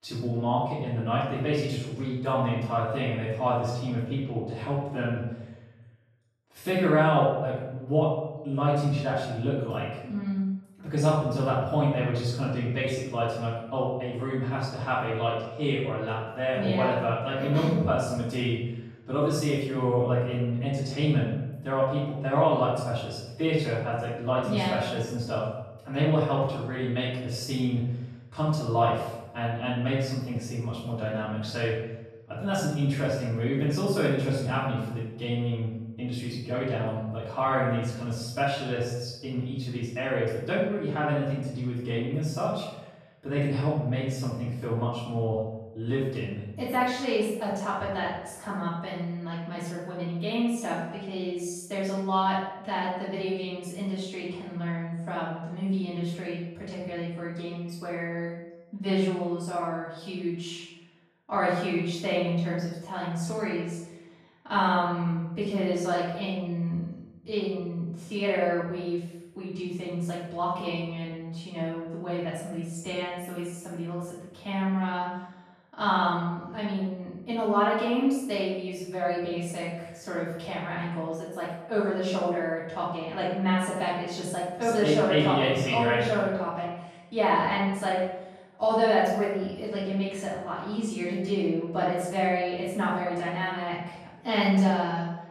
to Wall Market in the night. They've basically just redone the entire thing, and they've hired this team of people to help them figure out like what lighting should actually look like. Mm-hmm because up until that point they were just kind of doing basic lighting like oh a room has to have a light here or a lamp there or yeah. whatever like a normal person would do but obviously if you're like in entertainment there are people there are light specialists theater has like lighting yeah. specialists and stuff and they will help to really make a scene come to life and and make something seem much more dynamic so i think that's an interesting move and it's also an interesting avenue for the gaming Industry to go down, like hiring these kind of specialists in each of these areas that don't really have anything to do with gaming as such, but they can help make something feel much more lived in. It's actually a topic that's come up in like my sort of women in games stuff because there's a lot that the video games industry can learn from the movie industry, particularly for games where visuals are huge, are a huge thing in terms of telling stories. Um, because like in in theater, we've we do things like blocking, and you know the way that somebody stands, the way that somebody looks at the camera. Um, I mean, in a lot of games, they use very basic sort of camera angles. It's like over the shoulder talking, like Mass Effect. It's just like over the shoulder talking, over the shoulder right? topping. Yeah, and it's like although that's really it, like it makes it a lot easier to do but it's very it's not very dynamic and uh